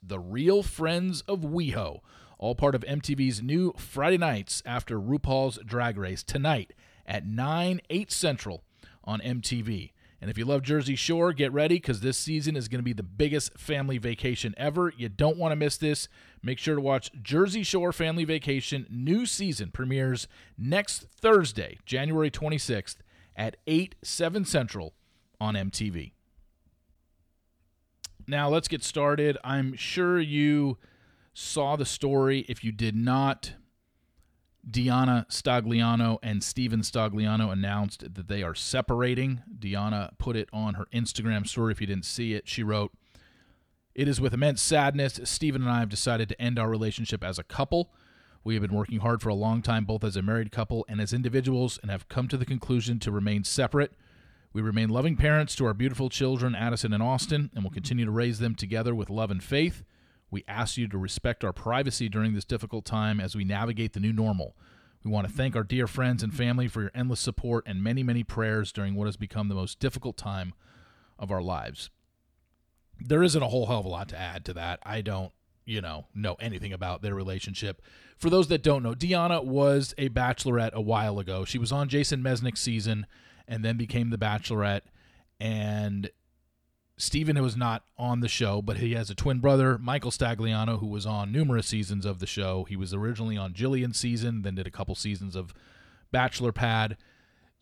The Real Friends of WeHo. All part of MTV's new Friday nights after RuPaul's Drag Race tonight at 9, 8 Central on MTV. And if you love Jersey Shore, get ready because this season is going to be the biggest family vacation ever. You don't want to miss this. Make sure to watch Jersey Shore Family Vacation new season premieres next Thursday, January 26th at 8, 7 Central on MTV. Now let's get started. I'm sure you. Saw the story. If you did not, Diana Stagliano and Steven Stagliano announced that they are separating. Diana put it on her Instagram story if you didn't see it. She wrote, It is with immense sadness, Stephen and I have decided to end our relationship as a couple. We have been working hard for a long time, both as a married couple and as individuals, and have come to the conclusion to remain separate. We remain loving parents to our beautiful children, Addison and Austin, and will continue to raise them together with love and faith. We ask you to respect our privacy during this difficult time as we navigate the new normal. We want to thank our dear friends and family for your endless support and many, many prayers during what has become the most difficult time of our lives. There isn't a whole hell of a lot to add to that. I don't, you know, know anything about their relationship. For those that don't know, Deanna was a bachelorette a while ago. She was on Jason Mesnick's season and then became the bachelorette. And. Steven was not on the show, but he has a twin brother, Michael Stagliano, who was on numerous seasons of the show. He was originally on Jillian's season, then did a couple seasons of Bachelor Pad.